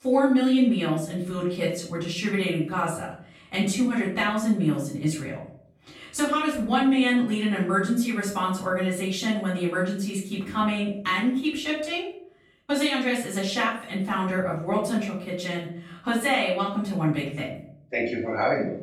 million meals and food kits were distributed in Gaza and 200,000 meals in Israel so how does one man lead an emergency response organization when the emergencies keep coming and keep shifting jose andres is a chef and founder of world central kitchen jose welcome to one big thing thank you for having me.